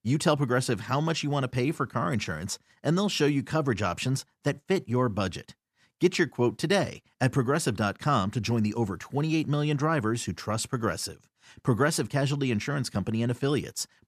You tell Progressive how much you want to pay for car insurance, and they'll show you coverage options that fit your budget. Get your quote today at progressive.com to join the over 28 million drivers who trust Progressive. Progressive Casualty Insurance Company and Affiliates.